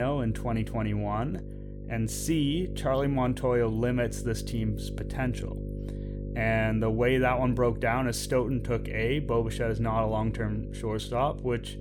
And C, Charlie Montoya limits this team's potential. And the way that one broke down is Stoughton took A, Bobachet is not a long-term shortstop, which...